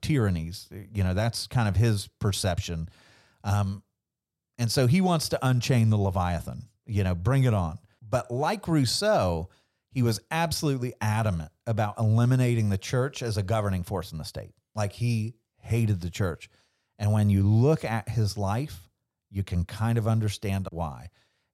tyrannies. You know, that's kind of his perception. Um, and so he wants to unchain the Leviathan, you know, bring it on. But like Rousseau, he was absolutely adamant about eliminating the church as a governing force in the state like he hated the church and when you look at his life you can kind of understand why